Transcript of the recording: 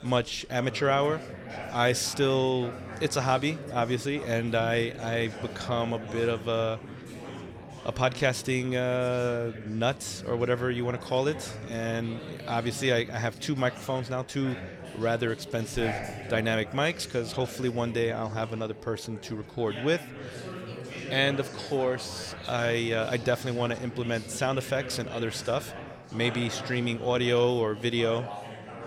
much amateur hour i still it's a hobby, obviously, and I, I've become a bit of a a podcasting uh, nut or whatever you want to call it. And obviously, I, I have two microphones now, two rather expensive dynamic mics, because hopefully one day I'll have another person to record with. And of course, I, uh, I definitely want to implement sound effects and other stuff, maybe streaming audio or video